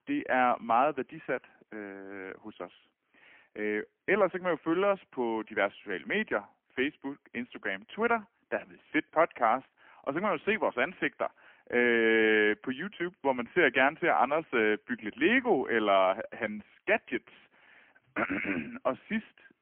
Det er meget værdisat hos os. Ellers kan man jo følge os på diverse sociale medier. Facebook, Instagram, Twitter. Det har været fed podcast. Og så kan man jo se vores ansigter øh, på YouTube, hvor man ser at jeg gerne til, at Anders øh, bygge lidt Lego eller hans gadgets. og sidst,